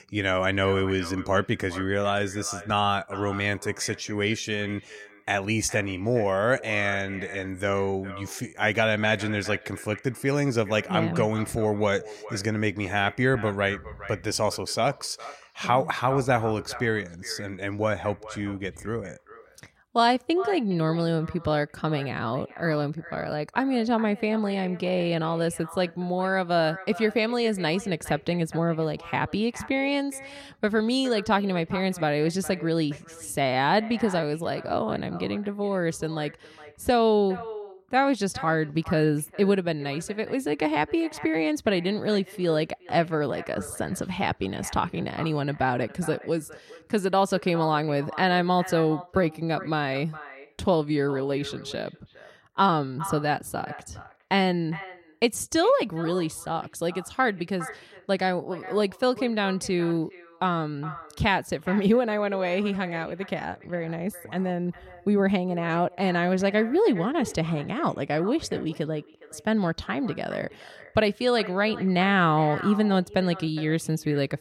you know, I know it was in part because you realize this is not a romantic situation. At least anymore. And, and though you, fe- I got to imagine there's like conflicted feelings of like, I I'm am. going for what is going to make me happier, but right, but this also sucks. Yeah. How, how was that whole experience and, and what helped you get through it? Well, I think like normally when people are coming out or when people are like, I'm going to tell my family I'm gay and all this, it's like more of a, if your family is nice and accepting, it's more of a like happy experience. But for me, like talking to my parents about it, it was just like really sad because I was like, oh, and I'm getting divorced and like, so. That was just hard because it would have been nice if it was like a happy experience, but I didn't really feel like ever like a sense of happiness talking to anyone about it because it was, because it also came along with, and I'm also breaking up my 12 year relationship. Um, so that sucked. And it still like really sucks. Like it's hard because like I, like Phil came down to, um, cat sit for me when i went away he hung out with the cat very nice wow. and then we were hanging out and i was like i really want us to hang out like i wish that we could like spend more time together but i feel like right now even though it's been like a year since we like